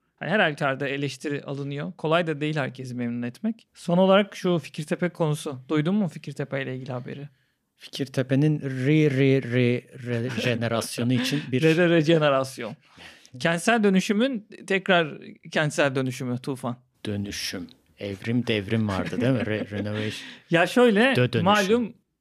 Yani her halde eleştiri alınıyor. Kolay da değil herkesi memnun etmek. Son olarak şu Fikirtepe konusu. Duydun mu Fikirtepe ile ilgili haberi? Fikirtepe'nin re re re jenerasyonu için bir re re jenerasyon. Kentsel dönüşümün tekrar kentsel dönüşümü tufan. Dönüşüm, evrim devrim vardı değil mi? Renovation. Ya şöyle, malum